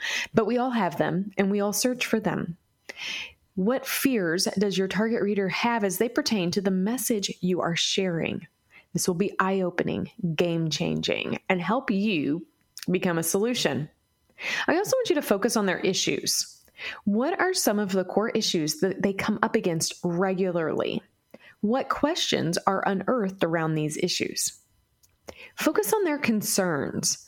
But we all have them and we all search for them. What fears does your target reader have as they pertain to the message you are sharing? This will be eye opening, game changing, and help you become a solution. I also want you to focus on their issues. What are some of the core issues that they come up against regularly? What questions are unearthed around these issues? Focus on their concerns.